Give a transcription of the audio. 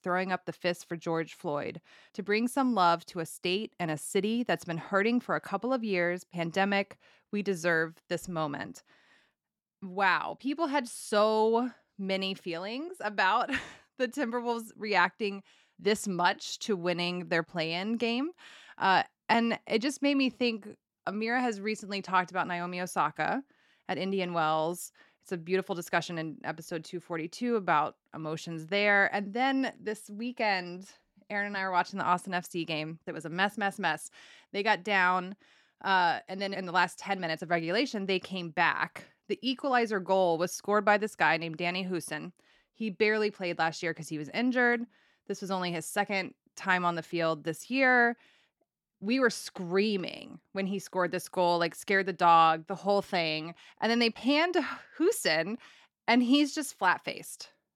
throwing up the fist for George Floyd to bring some love to a state and a city that's been hurting for a couple of years. Pandemic, we deserve this moment. Wow. People had so many feelings about the Timberwolves reacting this much to winning their play in game. Uh, And it just made me think. Amira has recently talked about Naomi Osaka at Indian Wells. It's a beautiful discussion in episode 242 about emotions there. And then this weekend, Aaron and I were watching the Austin FC game that was a mess, mess, mess. They got down. Uh, and then in the last 10 minutes of regulation, they came back. The equalizer goal was scored by this guy named Danny Houston. He barely played last year because he was injured. This was only his second time on the field this year we were screaming when he scored this goal like scared the dog the whole thing and then they panned houston and he's just flat-faced